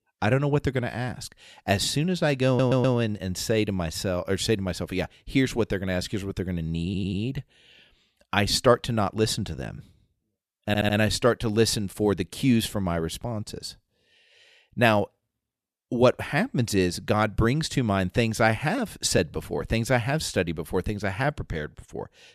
i don't know what they're going to ask as soon as i go in and say to myself or say to myself yeah here's what they're going to ask here's what they're going to need i start to not listen to them and i start to listen for the cues for my responses now what happens is god brings to mind things i have said before things i have studied before things i have prepared before